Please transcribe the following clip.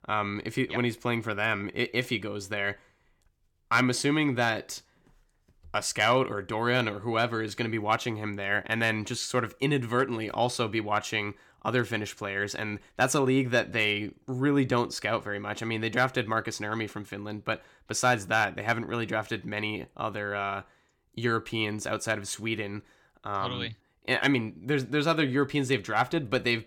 Um, if he yep. when he's playing for them, if he goes there, I'm assuming that a scout or Dorian or whoever is going to be watching him there and then just sort of inadvertently also be watching other Finnish players and that's a league that they really don't scout very much. I mean, they drafted Marcus Näreme from Finland, but besides that, they haven't really drafted many other uh, Europeans outside of Sweden. Um totally. and, I mean, there's there's other Europeans they've drafted, but they've